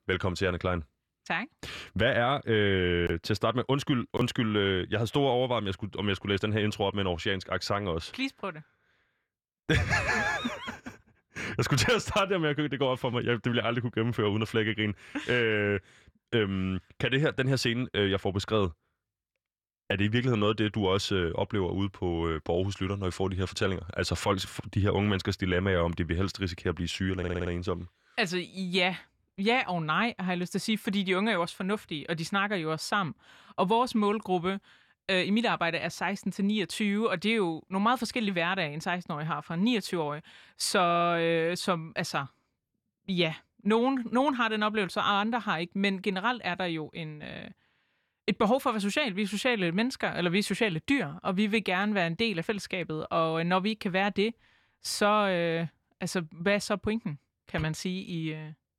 Velkommen til, Anna Klein. Tak. Hvad er, øh, til at starte med, undskyld, undskyld øh, jeg havde store overvejelser, om, jeg skulle, om jeg skulle læse den her intro op med en orsiansk accent også. Please prøv det. jeg skulle til at starte med at det går op for mig. Jeg, det ville jeg aldrig kunne gennemføre, uden at flække og øh, øh, Kan det her, den her scene, jeg får beskrevet, er det i virkeligheden noget af det, du også oplever ude på, på, Aarhus Lytter, når I får de her fortællinger? Altså folk, de her unge menneskers dilemmaer, om de vil helst risikere at blive syge eller ensomme? Altså ja. Ja og nej, har jeg lyst til at sige. Fordi de unge er jo også fornuftige, og de snakker jo også sammen. Og vores målgruppe, i mit arbejde er 16 til 29, og det er jo nogle meget forskellige hverdage, en 16-årig har fra en 29-årig. Så øh, som altså ja, nogen, nogen har den oplevelse, og andre har ikke. Men generelt er der jo en øh, et behov for at være social. Vi er sociale mennesker, eller vi er sociale dyr, og vi vil gerne være en del af fællesskabet. Og når vi ikke kan være det, så øh, altså hvad er så pointen, kan man sige i... Øh